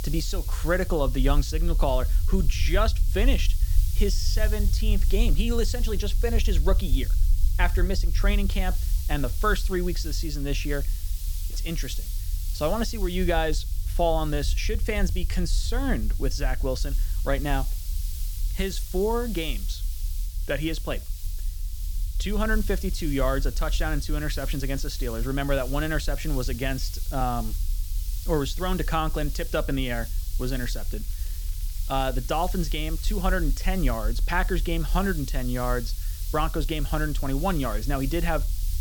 to be so critical of the young signal caller who just finished his 17th game. He essentially just finished his rookie year after missing training camp and the first three weeks of the season this year. It's interesting. So I want to see where you guys fall on this. Should fans be concerned with Zach Wilson right now? His four games that he has played. 252 yards, a touchdown, and two interceptions against the Steelers. Remember that one interception was against um, or was thrown to Conklin, tipped up in the air, was intercepted. Uh, the Dolphins game, 210 yards. Packers game, 110 yards. Broncos game, 121 yards. Now, he did have